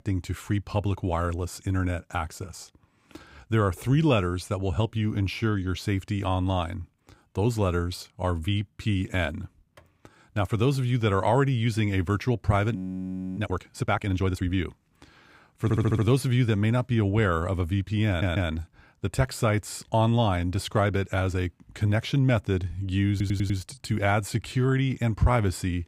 to free public wireless internet access. There are three letters that will help you ensure your safety online. Those letters are VPN. Now, for those of you that are already using a virtual private network, sit back and enjoy this review. For those of you that may not be aware of a VPN, the tech sites online describe it as a connection method used to add security and privacy